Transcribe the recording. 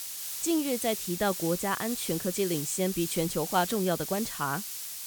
”。近日在提到国家安全、科技领先比全球化重要的观察。